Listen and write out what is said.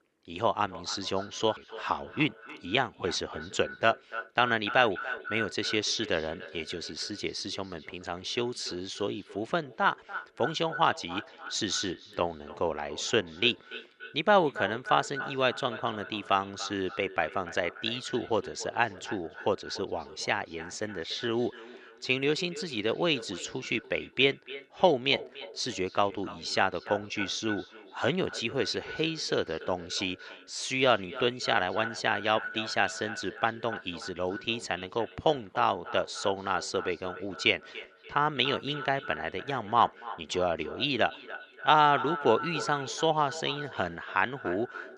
，以后阿明师兄说好运一样会是很准的。当然，礼拜五没有这些事的人，也就是师姐师兄们平常修持，所以福分大，逢凶化吉，事事都能够来顺利。礼拜五可能发生意外状况的地方是被摆放在低处，或者是暗处，或者是往下延伸的事物，请留心自己的位置，出去北边后面视觉高度以下的工具事物。很有机会是黑色的东西，需要你蹲下来、弯下腰、低下身子、搬动椅子、楼梯才能够碰到的收纳设备跟物件，它没有应该本来的样貌，你就要留意了。啊，如果遇上说话声音很含糊